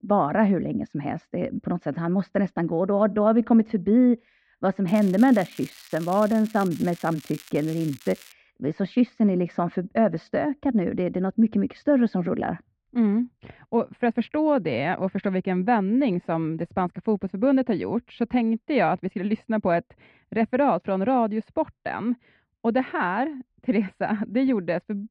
vara hur länge som helst. På något sätt, Han måste nästan gå då, då har vi kommit förbi vad som hände med den där kyssen, var den sam- med samtycke eller inte. Så kyssen är liksom för överstökad nu, det är, det är något mycket mycket större som rullar. Mm. Och för att förstå det och förstå vilken vändning som det spanska fotbollsförbundet har gjort så tänkte jag att vi skulle lyssna på ett referat från Radiosporten. Och det här, Teresa, det gjordes för